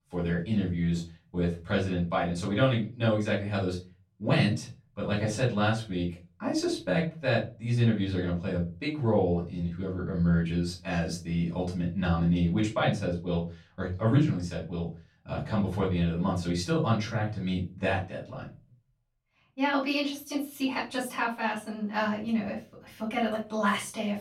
for their interviews with President Biden. So we don't know exactly how those went, but like I said last week, I suspect that these interviews are going to play a big role in whoever emerges as the ultimate nominee, which Biden says will, or originally said will, uh, come before the end of the month. So he's still on track to meet that deadline. Yeah, it'll be interesting to see how, just how fast, and uh, you know, if, if we'll get it like the last day of